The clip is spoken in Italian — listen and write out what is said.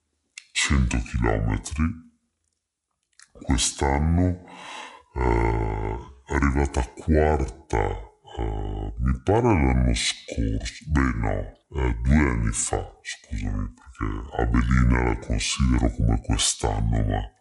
100 km. Quest'anno è uh, arrivata quarta, uh, mi pare l'anno scorso, beh no, uh, due anni fa. Scusami, perché Avelina la considero come quest'anno, ma